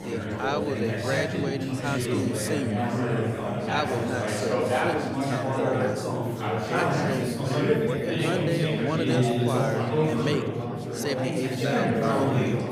if I was a graduating high school senior, I would not set foot in a college right now when I can go work at Hyundai or one of their suppliers and make $70,000, $80,000 a year.